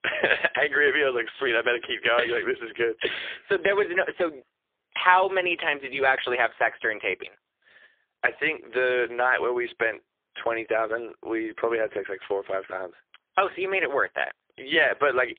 angry at me. I was like, sweet, I better keep going. Like, this is good. so, there was no, so how many times did you actually have sex during taping? I think the night where we spent 20,000, we probably had sex like four or five times. Oh, so you made it worth that? Yeah, but like